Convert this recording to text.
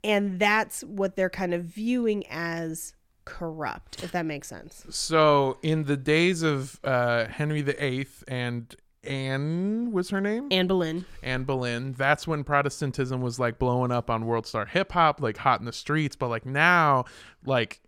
and that's what they're kind of viewing as corrupt. If that makes sense. So in the days of uh, Henry the Eighth and anne was her name anne boleyn anne boleyn that's when protestantism was like blowing up on world star hip hop like hot in the streets but like now like